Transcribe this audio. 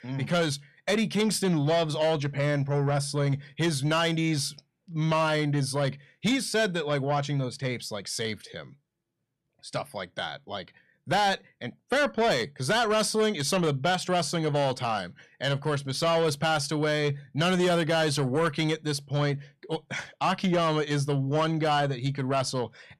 mm. because. Eddie Kingston loves all Japan pro wrestling. His 90s mind is like he said that like watching those tapes like saved him. Stuff like that. Like that and fair play cuz that wrestling is some of the best wrestling of all time. And of course Misawa's passed away. None of the other guys are working at this point. Oh, Akiyama is the one guy that he could wrestle